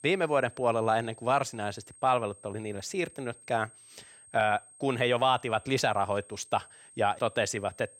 viime vuoden puolella ennen kuin varsinaisesti palvelut oli niille siirtynytkään, kun he jo vaativat lisärahoitusta ja totesivat,